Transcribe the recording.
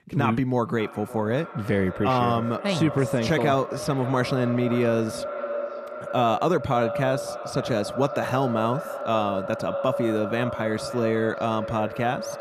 cannot Mm -hmm. be more grateful for it. Very Um, appreciate, super thankful. Check out some of Marshland Media's. Uh, other podcasts such as what the hell mouth uh, that's a Buffy the Vampire Slayer uh, podcast